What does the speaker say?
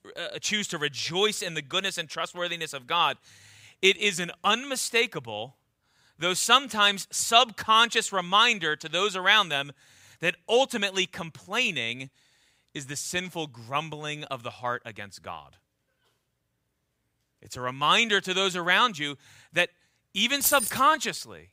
uh, choose to rejoice in the goodness and trustworthiness of God. It is an unmistakable, though sometimes subconscious, reminder to those around them that ultimately complaining is the sinful grumbling of the heart against God. It's a reminder to those around you that even subconsciously,